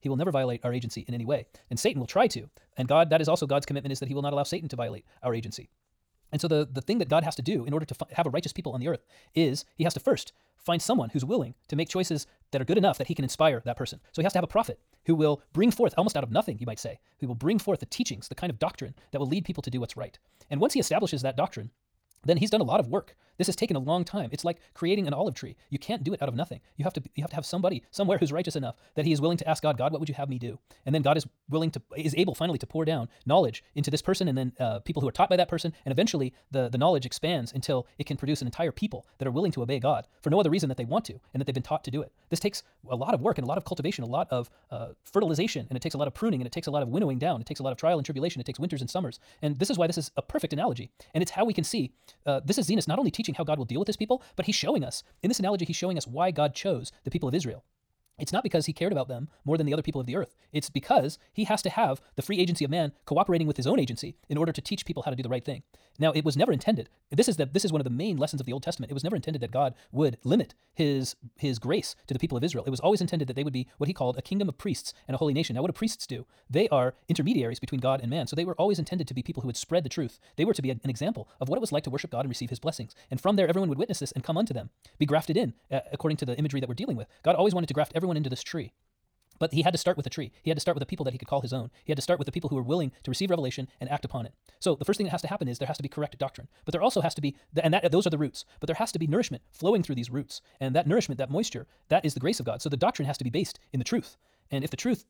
he will never violate our agency in any way and satan will try to. And God, that is also God's commitment, is that He will not allow Satan to violate our agency. And so, the, the thing that God has to do in order to f- have a righteous people on the earth is He has to first find someone who's willing to make choices that are good enough that He can inspire that person. So, He has to have a prophet who will bring forth almost out of nothing, you might say who will bring forth the teachings the kind of doctrine that will lead people to do what's right and once he establishes that doctrine then he's done a lot of work this has taken a long time it's like creating an olive tree you can't do it out of nothing you have to you have to have somebody somewhere who's righteous enough that he is willing to ask god god what would you have me do and then god is Willing to is able finally to pour down knowledge into this person, and then uh, people who are taught by that person, and eventually the the knowledge expands until it can produce an entire people that are willing to obey God for no other reason that they want to, and that they've been taught to do it. This takes a lot of work and a lot of cultivation, a lot of. Uh, fertilization and it takes a lot of pruning and it takes a lot of winnowing down, it takes a lot of trial and tribulation, it takes winters and summers. And this is why this is a perfect analogy. And it's how we can see uh, this is Zenos not only teaching how God will deal with his people, but he's showing us in this analogy, he's showing us why God chose the people of Israel. It's not because he cared about them more than the other people of the earth, it's because he has to have the free agency of man cooperating with his own agency in order to teach people how to do the right thing. Now, it was never intended, this is, the, this is one of the main lessons of the Old Testament. It was never intended that God would limit his, his grace to the people of Israel. It was always intended that they would be what he called a kingdom of priests and a holy nation. Now, what do priests do? They are. Intermediaries between God and man. So they were always intended to be people who would spread the truth. They were to be a, an example of what it was like to worship God and receive his blessings. And from there, everyone would witness this and come unto them, be grafted in, uh, according to the imagery that we're dealing with. God always wanted to graft everyone into this tree. But he had to start with a tree, he had to start with a people that he could call his own. He had to start with the people who were willing to receive revelation and act upon it so the first thing that has to happen is there has to be correct doctrine but there also has to be the, and that those are the roots but there has to be nourishment flowing through these roots and that nourishment that moisture that is the grace of god so the doctrine has to be based in the truth and if the truth